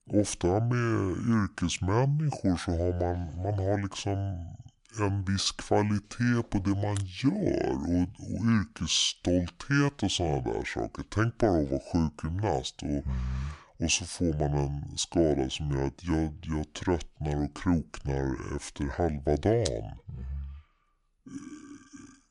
ofta med yrkesmänniskor så har man, man har liksom en viss kvalitet på det man gör och, och yrkesstolthet och sådana där saker. Tänk bara att vara sjukgymnast och, mm. och så får man en skada som gör att jag, jag tröttnar och kroknar efter halva dagen. Mm.